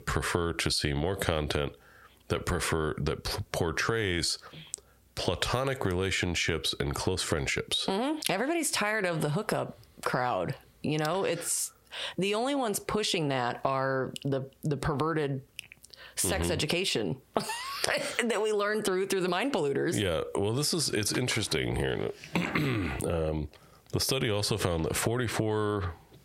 prefer to see more content that prefer that p- portrays platonic relationships and close friendships. Mm-hmm. Everybody's tired of the hookup crowd. You know, it's the only ones pushing that are the the perverted sex mm-hmm. education that we learn through through the mind polluters. Yeah, well, this is it's interesting here. It. um, the study also found that